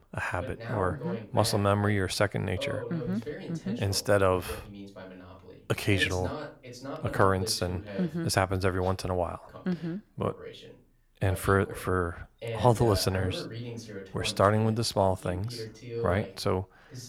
a habit or mm-hmm. muscle memory or second nature mm-hmm. Mm-hmm. instead of occasional occurrence. And mm-hmm. this happens every once in a while. Mm-hmm. But and for, for all the listeners, we're starting with the small things, right? So